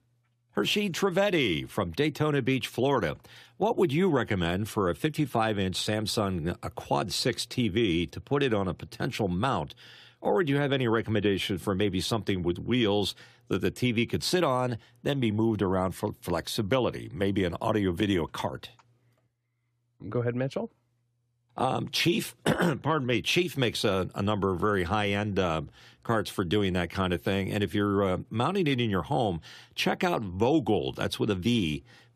Hershey Trevetti from Daytona Beach, Florida. What would you recommend for a fifty five inch Samsung a quad six TV to put it on a potential mount? Or would you have any recommendation for maybe something with wheels that the TV could sit on, then be moved around for flexibility? Maybe an audio video cart. Go ahead, Mitchell. Chief, pardon me. Chief makes a a number of very high-end carts for doing that kind of thing. And if you're uh, mounting it in your home, check out Vogel. That's with a V.